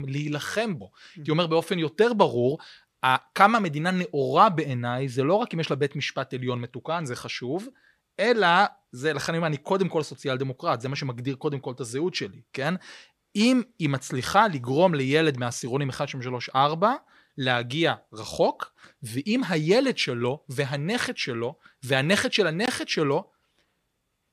להילחם בו. אני אומר באופן יותר ברור כמה המדינה נאורה בעיניי זה לא רק אם יש לה בית משפט עליון מתוקן זה חשוב אלא זה לכן אני, אני קודם כל סוציאל דמוקרט זה מה שמגדיר קודם כל את הזהות שלי כן אם היא מצליחה לגרום לילד מהעשירונים 1, 2, 3, 4 להגיע רחוק ואם הילד שלו והנכד שלו והנכד של הנכד שלו